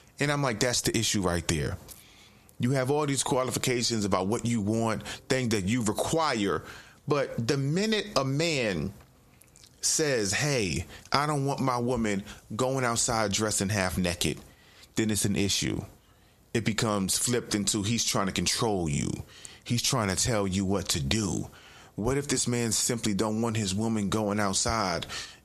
And I'm like, that's the issue right there. You have all these qualifications about what you want, things that you require, but the minute a man says, hey, I don't want my woman going outside dressed in half naked, then it's an issue. It becomes flipped into he's trying to control you, he's trying to tell you what to do. What if this man simply don't want his woman going outside